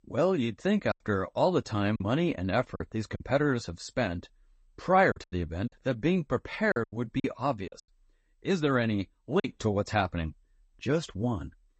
Well, you'd think after all the time, money, and effort these competitors have spent prior to the event that being prepared would be obvious. Is there any late to what's happening? Just one.